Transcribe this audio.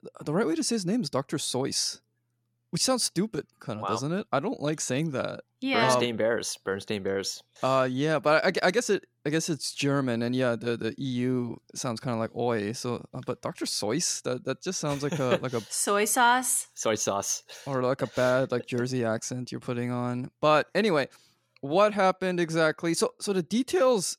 the right way to say his name is dr soice which sounds stupid kind of wow. doesn't it i don't like saying that yeah bernstein um, bears bernstein bears uh yeah but i, I guess it I guess it's German, and yeah, the, the EU sounds kind of like oi. So, uh, but Dr. Soyce, that that just sounds like a like a soy sauce, soy sauce, or like a bad like Jersey accent you're putting on. But anyway, what happened exactly? So, so the details.